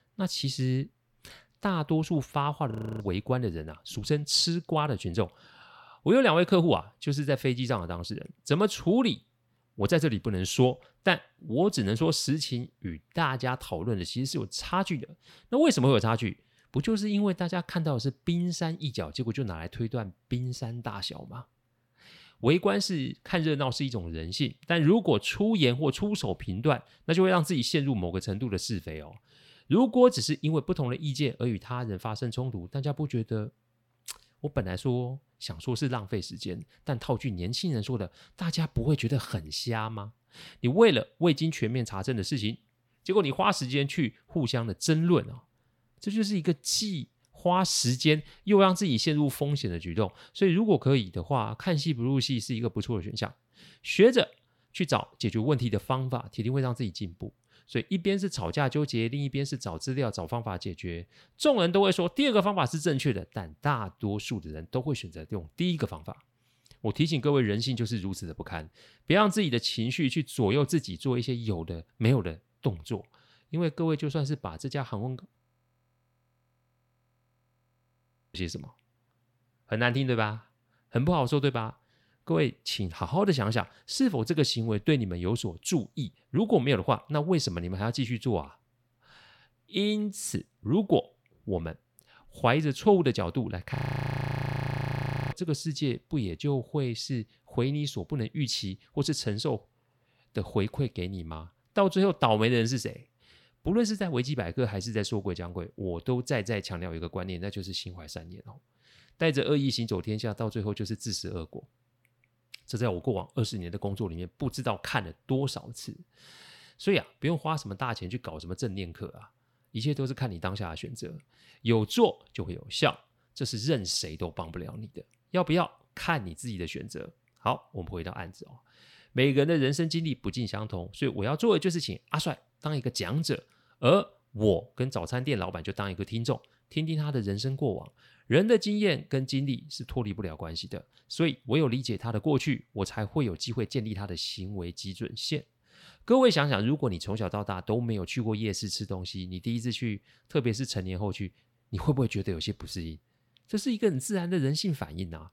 那其实大多数发话的围观的人啊，俗称吃瓜的群众。我有两位客户啊，就是在飞机上的当事人，怎么处理我在这里不能说，但我只能说实情与大家讨论的其实是有差距的。那为什么会有差距？不就是因为大家看到的是冰山一角，结果就拿来推断冰山大小吗？围观是看热闹是一种人性，但如果出言或出手评断，那就会让自己陷入某个程度的是非哦。如果只是因为不同的意见而与他人发生冲突，大家不觉得我本来说想说是浪费时间，但套句年轻人说的，大家不会觉得很瞎吗？你为了未经全面查证的事情，结果你花时间去互相的争论哦，这就是一个忌。花时间又让自己陷入风险的举动，所以如果可以的话，看戏不入戏是一个不错的选项。学着去找解决问题的方法，铁定会让自己进步。所以一边是吵架纠结，另一边是找资料、找方法解决。众人都会说第二个方法是正确的，但大多数的人都会选择用第一个方法。我提醒各位，人性就是如此的不堪，别让自己的情绪去左右自己做一些有的没有的动作。因为各位就算是把这家航空了些什么？很难听，对吧？很不好说，对吧？各位，请好好的想想，是否这个行为对你们有所注意？如果没有的话，那为什么你们还要继续做啊？因此，如果我们怀着错误的角度来看，这个世界不也就会是回你所不能预期或是承受的回馈给你吗？到最后，倒霉的人是谁？不论是在维基百科还是在说鬼讲鬼，我都再再强调一个观念，那就是心怀善念哦，带着恶意行走天下，到最后就是自食恶果。这在我过往二十年的工作里面，不知道看了多少次。所以啊，不用花什么大钱去搞什么正念课啊，一切都是看你当下的选择，有做就会有效，这是任谁都帮不了你的，要不要看你自己的选择。好，我们回到案子哦、喔。每个人的人生经历不尽相同，所以我要做的就是请阿帅当一个讲者，而我跟早餐店老板就当一个听众，听听他的人生过往。人的经验跟经历是脱离不了关系的，所以我有理解他的过去，我才会有机会建立他的行为基准线。各位想想，如果你从小到大都没有去过夜市吃东西，你第一次去，特别是成年后去，你会不会觉得有些不适应？这是一个很自然的人性反应啊